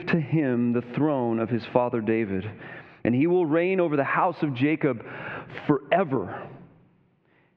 to him the throne of his father david and he will reign over the house of jacob forever